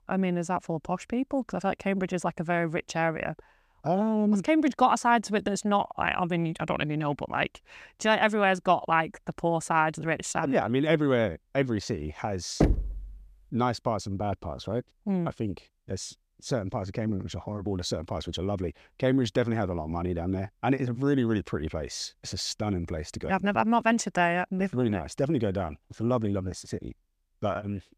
I mean is that for posh people because I feel like Cambridge is like a very rich area um, has Cambridge got a side to it that's not like I mean I don't even really know but like do you know like, everywhere's got like the poor side of the rich side yeah I mean everywhere every city has nice parts and bad parts right mm. I think there's Certain parts of Cambridge which are horrible and there's certain parts which are lovely. Cambridge definitely had a lot of money down there, and it is a really, really pretty place. It's a stunning place to go. I've never, I've not ventured there. Yet. It's really nice. Definitely go down. It's a lovely, lovely city. But